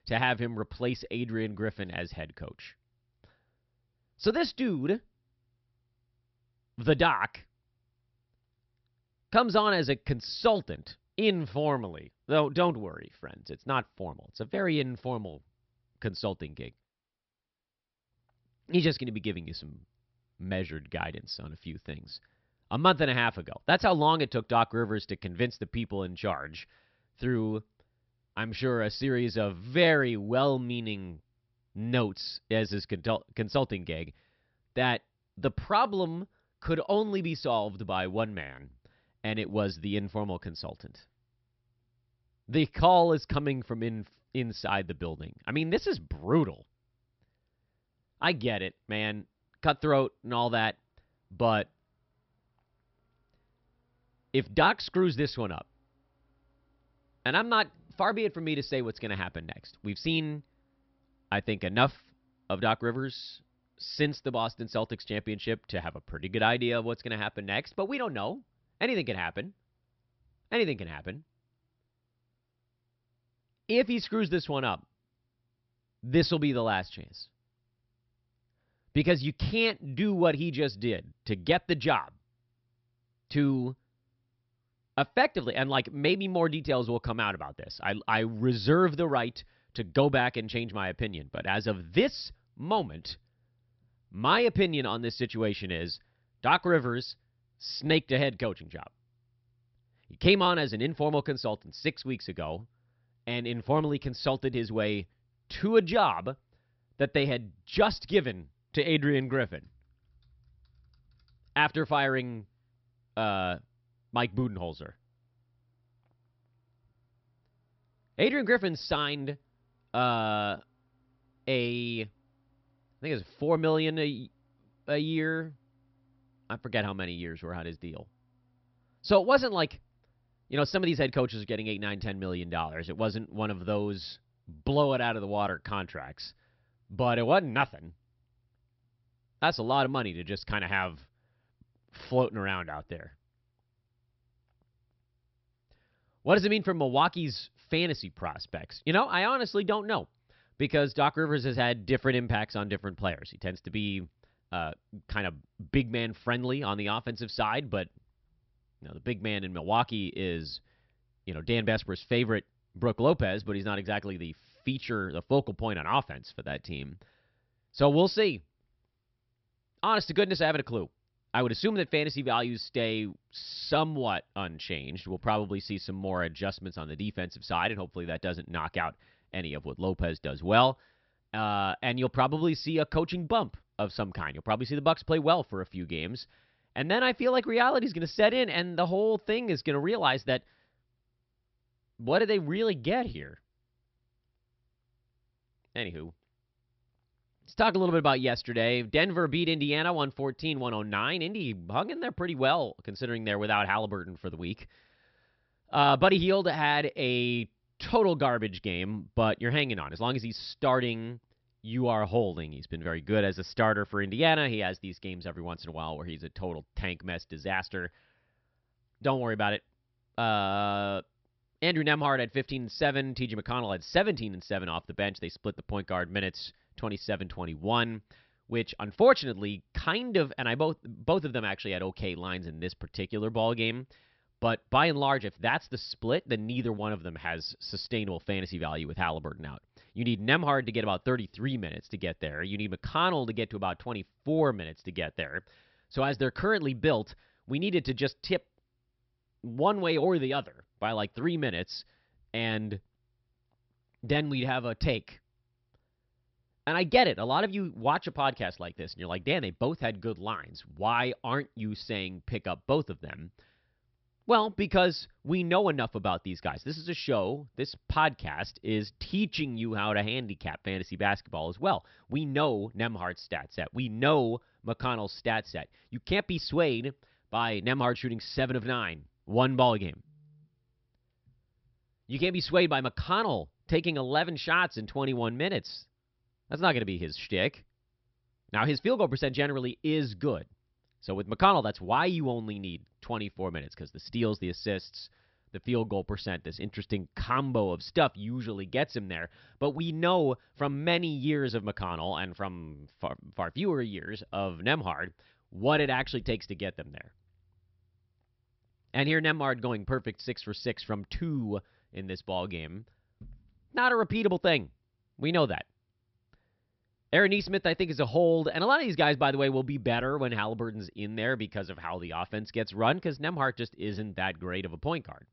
to have him replace Adrian Griffin as head coach. So this dude the doc comes on as a consultant informally. Though no, don't worry friends, it's not formal. It's a very informal consulting gig. He's just going to be giving you some measured guidance on a few things. A month and a half ago. That's how long it took Doc Rivers to convince the people in charge through I'm sure a series of very well-meaning Notes as his consult- consulting gig that the problem could only be solved by one man, and it was the informal consultant. The call is coming from in- inside the building. I mean, this is brutal. I get it, man. Cutthroat and all that. But if Doc screws this one up, and I'm not far be it from me to say what's going to happen next. We've seen. I think enough of Doc Rivers since the Boston Celtics championship to have a pretty good idea of what's going to happen next, but we don't know. Anything can happen. Anything can happen. If he screws this one up, this will be the last chance. Because you can't do what he just did to get the job to effectively and like maybe more details will come out about this. I I reserve the right to go back and change my opinion, but as of this moment, my opinion on this situation is, doc rivers snaked a head coaching job. he came on as an informal consultant six weeks ago and informally consulted his way to a job that they had just given to adrian griffin. after firing uh, mike budenholzer, adrian griffin signed, uh a i think it was four million a, a year i forget how many years we're on his deal so it wasn't like you know some of these head coaches are getting eight nine ten million dollars it wasn't one of those blow it out of the water contracts but it wasn't nothing that's a lot of money to just kind of have floating around out there what does it mean for Milwaukee's fantasy prospects? You know, I honestly don't know because Doc Rivers has had different impacts on different players. He tends to be uh kind of big man friendly on the offensive side, but you know, the big man in Milwaukee is, you know, Dan Vesper's favorite Brooke Lopez, but he's not exactly the feature, the focal point on offense for that team. So we'll see. Honest to goodness, I have not a clue. I would assume that fantasy values stay somewhat unchanged. We'll probably see some more adjustments on the defensive side, and hopefully that doesn't knock out any of what Lopez does well. Uh, and you'll probably see a coaching bump of some kind. You'll probably see the Bucks play well for a few games, and then I feel like reality is going to set in, and the whole thing is going to realize that what did they really get here? Anywho. Let's talk a little bit about yesterday. Denver beat Indiana 114 109. Indy hung in there pretty well, considering they're without Halliburton for the week. Uh, Buddy Heald had a total garbage game, but you're hanging on. As long as he's starting, you are holding. He's been very good as a starter for Indiana. He has these games every once in a while where he's a total tank mess disaster. Don't worry about it. Uh, Andrew Nemhardt had 15 7. T.J. McConnell had 17 and 7 off the bench. They split the point guard minutes twenty seven twenty one, which unfortunately kind of and I both both of them actually had okay lines in this particular ball game, but by and large, if that's the split, then neither one of them has sustainable fantasy value with Halliburton out. You need Nemhard to get about thirty-three minutes to get there. You need McConnell to get to about twenty four minutes to get there. So as they're currently built, we needed to just tip one way or the other by like three minutes, and then we'd have a take. And I get it. A lot of you watch a podcast like this, and you are like, "Dan, they both had good lines. Why aren't you saying pick up both of them?" Well, because we know enough about these guys. This is a show. This podcast is teaching you how to handicap fantasy basketball as well. We know Nemhart's stat set. We know McConnell's stat set. You can't be swayed by Nemhart shooting seven of nine one ball game. You can't be swayed by McConnell taking eleven shots in twenty one minutes. That's not going to be his shtick. Now his field goal percent generally is good, so with McConnell, that's why you only need 24 minutes because the steals, the assists, the field goal percent—this interesting combo of stuff usually gets him there. But we know from many years of McConnell and from far, far fewer years of Nemhard what it actually takes to get them there. And here Nemhard going perfect six for six from two in this ball game. Not a repeatable thing. We know that. Aaron E. Smith, I think, is a hold. And a lot of these guys, by the way, will be better when Halliburton's in there because of how the offense gets run, because Nemhart just isn't that great of a point guard.